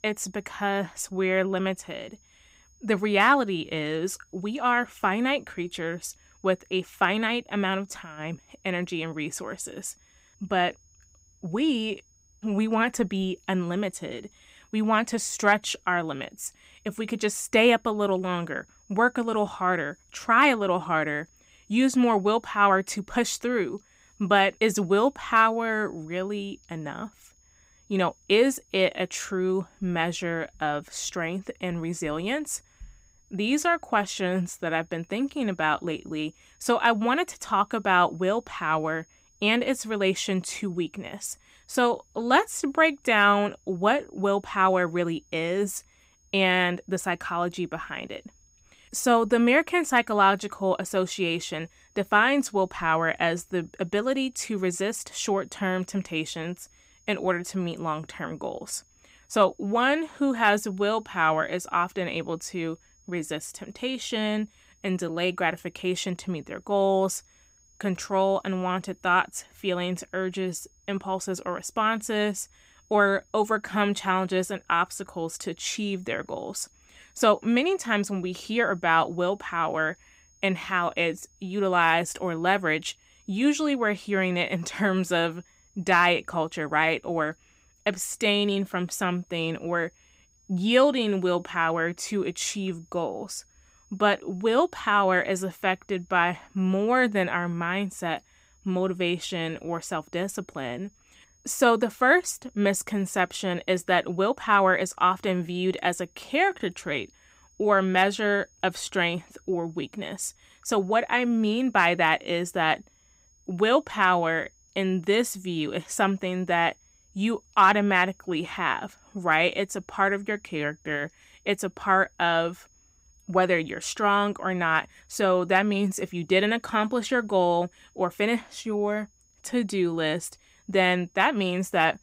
it's because we're limited. The reality is, we are finite creatures with a finite amount of time, energy, and resources. But we, we want to be unlimited. We want to stretch our limits. If we could just stay up a little longer, work a little harder, try a little harder, use more willpower to push through. But is willpower really enough? You know, is it a true measure of strength and resilience? These are questions that I've been thinking about lately. So, I wanted to talk about willpower and its relation to weakness. So, let's break down what willpower really is and the psychology behind it. So, the American Psychological Association defines willpower as the ability to resist short term temptations in order to meet long term goals. So, one who has willpower is often able to Resist temptation and delay gratification to meet their goals, control unwanted thoughts, feelings, urges, impulses, or responses, or overcome challenges and obstacles to achieve their goals. So, many times when we hear about willpower and how it's utilized or leveraged, usually we're hearing it in terms of diet culture, right? Or abstaining from something or Yielding willpower to achieve goals, but willpower is affected by more than our mindset, motivation, or self discipline. So, the first misconception is that willpower is often viewed as a character trait or a measure of strength or weakness. So, what I mean by that is that willpower in this view is something that you automatically have, right? It's a part of your character. It's a part of whether you're strong or not. So that means if you didn't accomplish your goal or finish your to-do list, then that means that